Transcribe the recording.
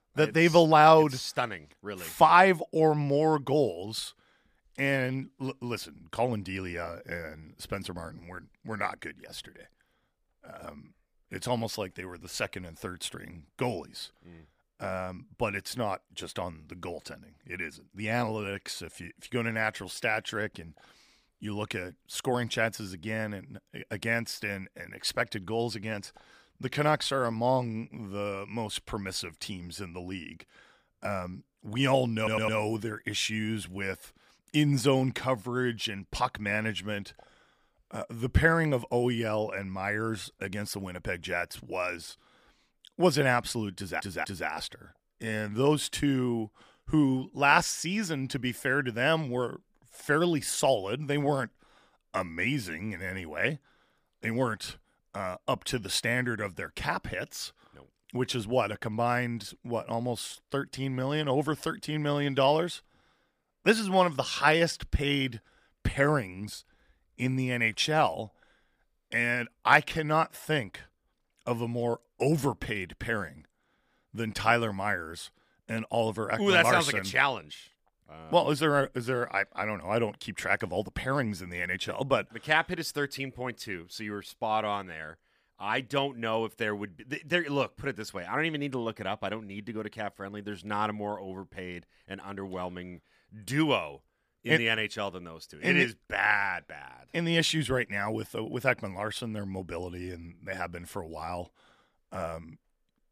That they've allowed it's stunning, really five or more goals. And l- listen, Colin Delia and Spencer Martin were, were not good yesterday. Um, it's almost like they were the second and third string goalies. Mm. Um, but it's not just on the goaltending; it isn't. The analytics, if you, if you go to Natural statric and you look at scoring chances again and against and, and expected goals against. The Canucks are among the most permissive teams in the league um, we all know their issues with in-zone coverage and puck management. Uh, the pairing of Oel and Myers against the Winnipeg Jets was was an absolute disaster and those two who last season to be fair to them were fairly solid they weren't amazing in any way. they weren't. Uh, up to the standard of their cap hits nope. which is what a combined what almost thirteen million over thirteen million dollars this is one of the highest paid pairings in the nhl and i cannot think of a more overpaid pairing than tyler myers and oliver. Ooh, that sounds like a challenge. Um, well, is there is there? I, I don't know. I don't keep track of all the pairings in the NHL, but the cap hit is thirteen point two. So you were spot on there. I don't know if there would be, there. Look, put it this way. I don't even need to look it up. I don't need to go to cap friendly. There's not a more overpaid and underwhelming duo in it, the NHL than those two. It is it p- bad, bad. And the issues right now with uh, with Ekman Larson, their mobility, and they have been for a while. Um